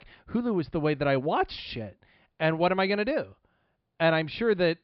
hulu is the way that i watch shit and what am i going to do and i'm sure that